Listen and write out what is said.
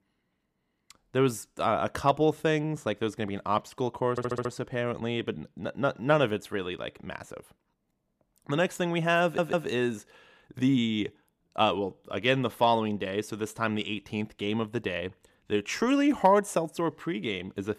there was uh, a couple things, like there was gonna be an obstacle course apparently, but n- n- none of it's really like massive. The next thing we have is the uh, well again the following day. So this time the 18th game of the day. The truly hard sell pregame is a